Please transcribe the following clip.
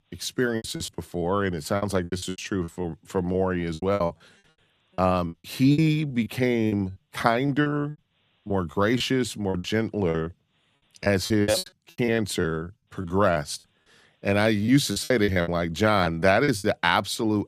experienced this before. And it sounds like this is true for, for Maury as well. Um, he became kinder, more gracious, more gentler. As his yep. cancer progressed, and I used to say to him, "Like John, that is the